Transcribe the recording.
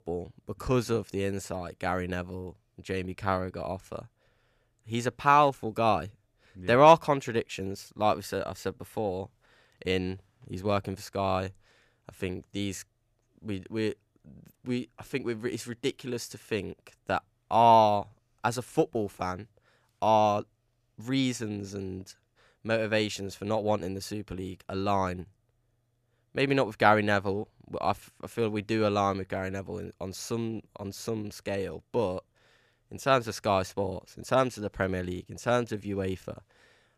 because of the insight Gary Neville, and Jamie Carragher offer. He's a powerful guy. Yeah. There are contradictions, like we said, I've said before, in he's working for Sky. I think these, we we. We, I think, we've, it's ridiculous to think that our, as a football fan, our reasons and motivations for not wanting the Super League align. Maybe not with Gary Neville. But I, f- I feel we do align with Gary Neville in, on some on some scale. But in terms of Sky Sports, in terms of the Premier League, in terms of UEFA,